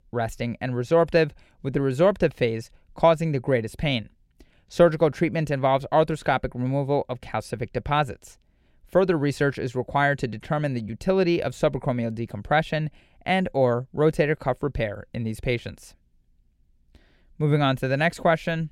resting, and resorptive, with the resorptive phase causing the greatest pain. Surgical treatment involves arthroscopic removal of calcific deposits. Further research is required to determine the utility of subacromial decompression and/or rotator cuff repair in these patients. Moving on to the next question,